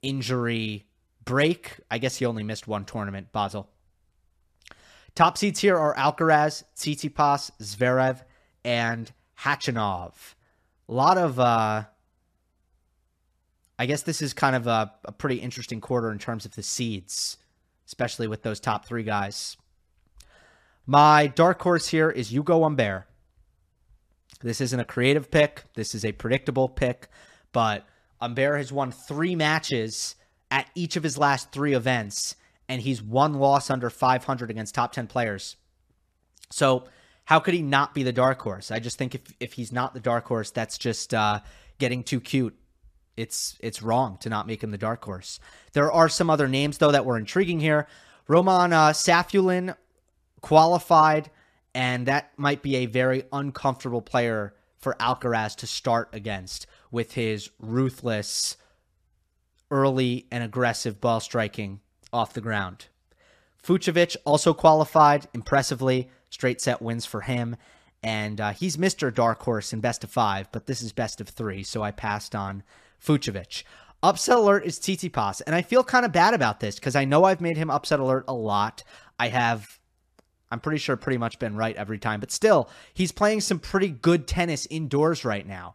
injury break. I guess he only missed one tournament, Basel. Top seeds here are Alcaraz, Tsitsipas, Zverev, and Hachinov. A lot of. uh I guess this is kind of a, a pretty interesting quarter in terms of the seeds, especially with those top three guys. My dark horse here is Hugo Umber. This isn't a creative pick. This is a predictable pick. But Umber has won three matches at each of his last three events, and he's one loss under 500 against top 10 players. So how could he not be the dark horse? I just think if, if he's not the dark horse, that's just uh, getting too cute. It's it's wrong to not make him the dark horse. There are some other names, though, that were intriguing here. Roman uh, Safulin qualified, and that might be a very uncomfortable player for Alcaraz to start against with his ruthless, early, and aggressive ball striking off the ground. Fuchevich also qualified impressively. Straight set wins for him. And uh, he's Mr. Dark Horse in best of five, but this is best of three, so I passed on Fuchovich. Upset alert is TT PASS. And I feel kind of bad about this because I know I've made him upset alert a lot. I have, I'm pretty sure, pretty much been right every time. But still, he's playing some pretty good tennis indoors right now.